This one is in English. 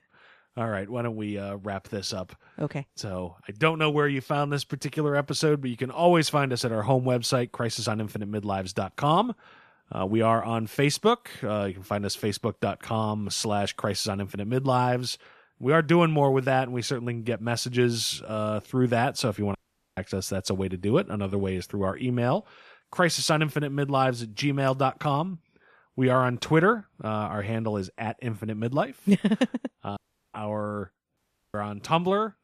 all right why don't we uh, wrap this up okay so i don't know where you found this particular episode but you can always find us at our home website crisis.oninfinitemidlives.com uh, we are on facebook uh, you can find us facebook.com slash crisis.oninfinitemidlives we are doing more with that and we certainly can get messages, uh, through that. So if you want contact us, that's a way to do it. Another way is through our email, crisisuninfinitemidlives at gmail.com. We are on Twitter. Uh, our handle is at infinitemidlife. uh, our, we're on Tumblr. Uh,